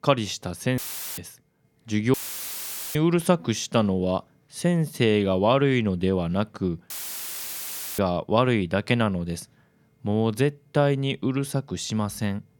かりした先です授業うるさくしたのは先生が悪いのではなくが悪いだけなのですもう絶対にうるさくしません